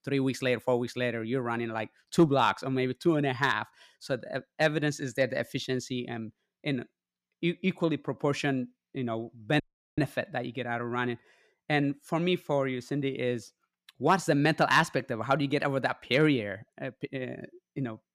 three weeks later, four weeks later, you're running like two blocks or maybe two and a half. So the evidence is that the efficiency and in equally proportioned, you know, benefit that you get out of running. And for me, for you, Cindy is what's the mental aspect of it? how do you get over that barrier? Uh, you know,